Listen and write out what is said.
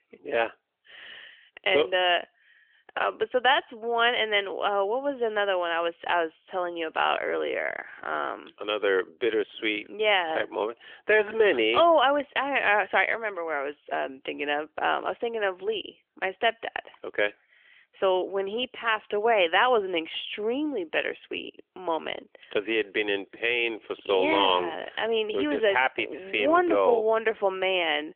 Yeah. And, so- uh, uh, but so that's one and then uh, what was another one I was I was telling you about earlier? Um, another bittersweet yeah type moment. there's many. Oh I was I, uh, sorry I remember where I was um, thinking of um, I was thinking of Lee, my stepdad. okay. So when he passed away, that was an extremely bittersweet moment because he had been in pain for so yeah. long. I mean he was a happy to, a to see wonderful, him go, wonderful man